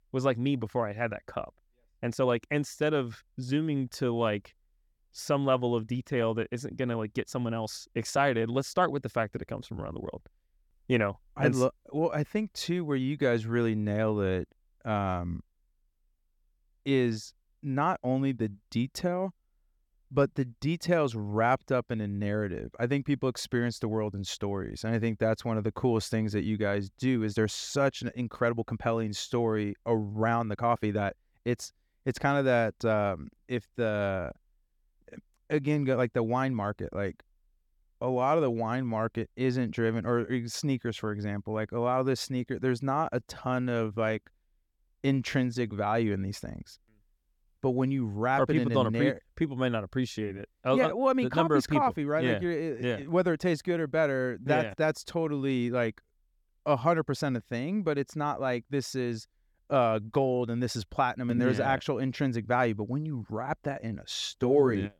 was like me before I had that cup. Yeah. And so like instead of zooming to like some level of detail that isn't gonna like get someone else excited, let's start with the fact that it comes from around the world. You know? I s- love well, I think too where you guys really nail it um is not only the detail but the details wrapped up in a narrative i think people experience the world in stories and i think that's one of the coolest things that you guys do is there's such an incredible compelling story around the coffee that it's it's kind of that um, if the again like the wine market like a lot of the wine market isn't driven or, or sneakers for example like a lot of this sneaker there's not a ton of like intrinsic value in these things but when you wrap people it, people don't narr- People may not appreciate it. Yeah, well, I mean, the coffee's coffee, people. right? Yeah. Like you're, it, yeah. Whether it tastes good or better, that yeah. that's totally like hundred percent a thing. But it's not like this is uh, gold and this is platinum and yeah. there's actual intrinsic value. But when you wrap that in a story